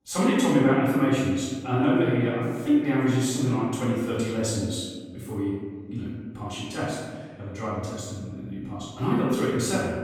somebody told me about affirmations, and over here, I think the average is something like 20, 30 lessons before you you know pass your test, you have a driving test, and you pass. And I got through it in seven.